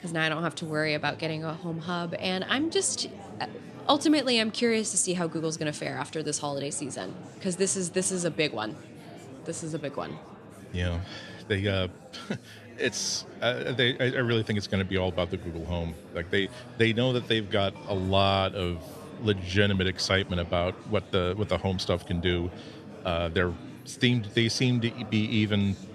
now I don't have to worry about getting a home hub. and I'm just ultimately, I'm curious to see how Google's gonna fare after this holiday season because this is this is a big one. This is a big one. Yeah, they uh, it's uh, they. I really think it's going to be all about the Google Home. Like they they know that they've got a lot of legitimate excitement about what the what the home stuff can do. Uh, they're seemed they seem to be even